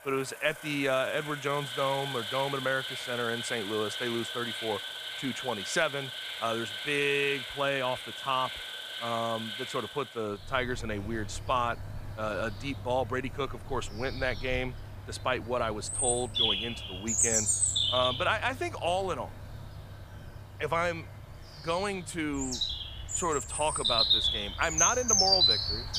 but it was at the uh, Edward Jones Dome or Dome at America Center in St. Louis. They lose 34 uh, 27. There's a big play off the top um, that sort of put the Tigers in a weird spot. Uh, a deep ball. Brady Cook, of course, went in that game, despite what I was told going into the weekend. Uh, but I, I think all in all, if I'm going to sort of talk about this game, I'm not into moral victories.